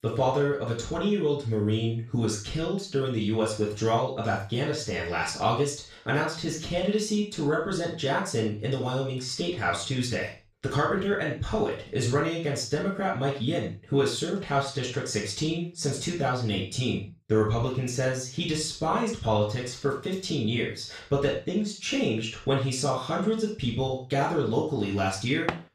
the father of a 20 year old Marine who was killed during the U.S. withdrawal of Afghanistan last August, announced his candidacy to represent Jackson in the Wyoming State House Tuesday. The carpenter and poet is running against Democrat Mike Yin, who has served House District 16 since 2018 the republican says he despised politics for fifteen years but that things changed when he saw hundreds of people gather locally last year